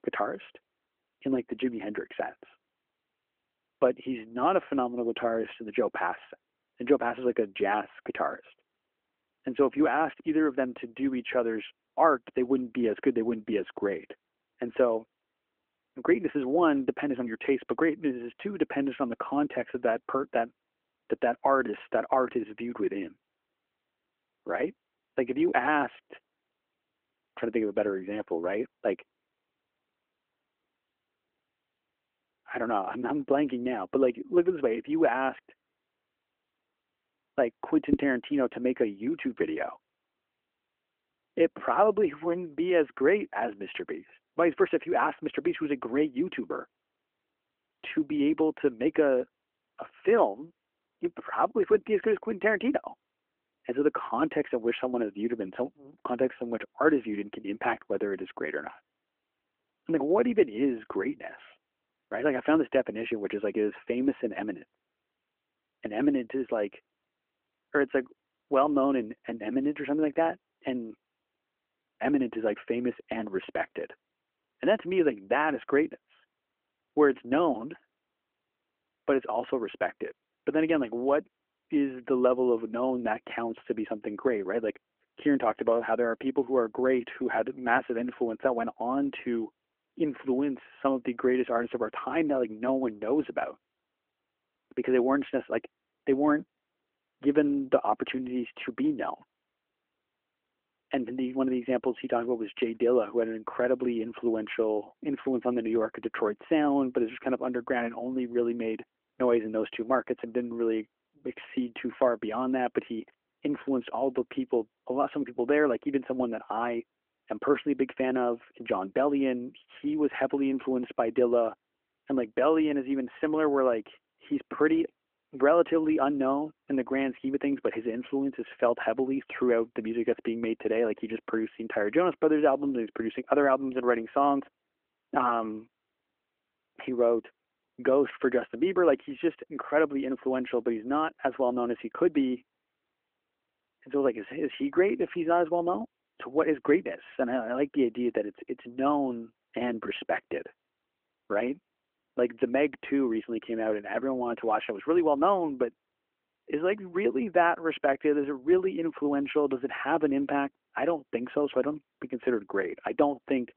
guitarist in like the Jimi Hendrix sense. But he's not a phenomenal guitarist in the Joe Pass set. And Joe Pass is like a jazz guitarist. And so if you asked either of them to do each other's art, they wouldn't be as good. They wouldn't be as great. And so greatness is one dependent on your taste, but greatness is two dependent on the context of that pert That, that, that artist, that art is viewed within, right? Like if you asked, I'm trying to think of a better example, right? Like, I don't know, I'm, I'm blanking now, but like, look at this way. If you asked like Quentin Tarantino to make a YouTube video, it probably wouldn't be as great as Mr. Beast. Vice versa, if you asked Mr. Beast, who's a great YouTuber, to be able to make a a film, you probably wouldn't be as good as Quentin Tarantino. And so the context in which someone is viewed him and some context in which art is viewed can impact whether it is great or not. And like, what even is greatness? Right? Like I found this definition, which is like it is famous and eminent. And eminent is like or it's like well known and, and eminent or something like that. And Eminent is like famous and respected. And that to me is like that is greatness, where it's known, but it's also respected. But then again, like what is the level of known that counts to be something great, right? Like Kieran talked about how there are people who are great who had massive influence that went on to influence some of the greatest artists of our time that like no one knows about because they weren't just like they weren't given the opportunities to be known and the, one of the examples he talked about was jay dilla who had an incredibly influential influence on the new york and detroit sound but it was just kind of underground and only really made noise in those two markets and didn't really exceed too far beyond that but he influenced all the people a lot of some people there like even someone that i am personally a big fan of john bellion he was heavily influenced by dilla and like bellion is even similar where like he's pretty Relatively unknown in the grand scheme of things, but his influence is felt heavily throughout the music that's being made today. Like he just produced the entire Jonas Brothers album, and he's producing other albums and writing songs. Um, he wrote "Ghost" for Justin Bieber. Like he's just incredibly influential, but he's not as well known as he could be. And so, I was like, is, is he great if he's not as well known? So, what is greatness? And I, I like the idea that it's it's known and respected, right? Like the Meg Two recently came out and everyone wanted to watch it. It was really well known, but is like really that respected? Is it really influential? Does it have an impact? I don't think so. So I don't be considered great. I don't think